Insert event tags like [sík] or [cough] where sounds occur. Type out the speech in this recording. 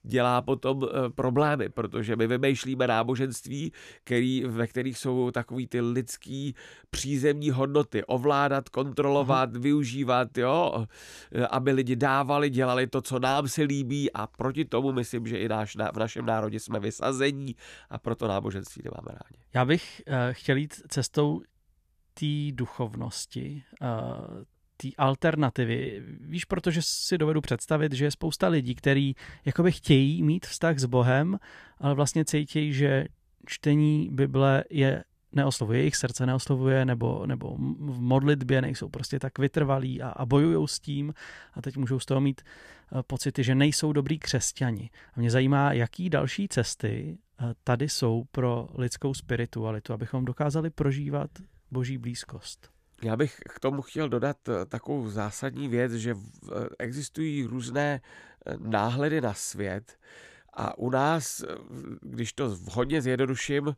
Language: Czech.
dělá potom problémy. Protože my vymýšlíme náboženství, který, ve kterých jsou takový ty lidský přízemní hodnoty ovládat, kontrolovat, [sík] využívat, jo? aby lidi dávali, dělali to, co nám si líbí. A proti tomu myslím, že i naš, na, v našem národě jsme vysazení. A proto náboženství. Já bych chtěl jít cestou té duchovnosti, té alternativy. Víš, protože si dovedu představit, že je spousta lidí, kteří chtějí mít vztah s Bohem, ale vlastně cítí, že čtení Bible je neoslovuje jejich srdce neoslovuje, nebo, nebo v modlitbě nejsou prostě tak vytrvalí a, a bojují s tím. A teď můžou z toho mít pocity, že nejsou dobrý křesťani. A mě zajímá, jaký další cesty. Tady jsou pro lidskou spiritualitu, abychom dokázali prožívat boží blízkost. Já bych k tomu chtěl dodat takovou zásadní věc, že existují různé náhledy na svět a u nás, když to vhodně zjednoduším,